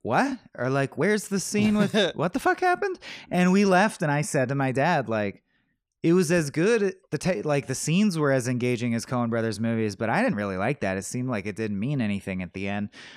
what or like where's the scene with what the fuck happened and we left and i said to my dad like it was as good the t- like the scenes were as engaging as Cohen Brothers movies, but I didn't really like that. It seemed like it didn't mean anything at the end.